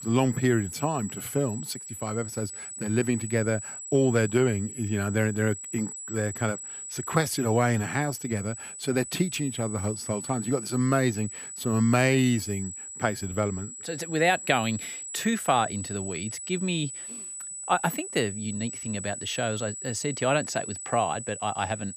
it's a long period of time to film, 65 episodes, they're living together, all they're doing is, you know, they're they're in, they're kind of sequestered away in a house together so they're teaching each other the whole, the whole time. So you've got this amazing, some amazing pace of development. So without going too far into the weeds, give me, I, I think the unique thing about the show, as I, I said to you, I don't say it with pride, but I, I haven't